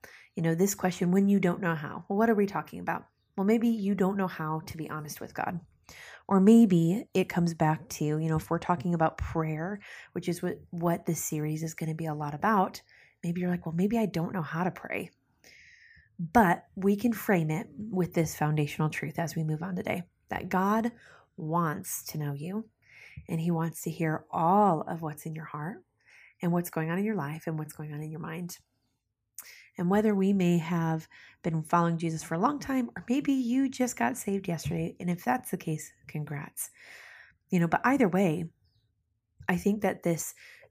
you know, this question: When you don't know how, well, what are we talking about? Well, maybe you don't know how to be honest with God or maybe it comes back to you know if we're talking about prayer which is what what this series is going to be a lot about maybe you're like well maybe i don't know how to pray but we can frame it with this foundational truth as we move on today that god wants to know you and he wants to hear all of what's in your heart and what's going on in your life and what's going on in your mind and whether we may have been following Jesus for a long time or maybe you just got saved yesterday and if that's the case congrats you know but either way i think that this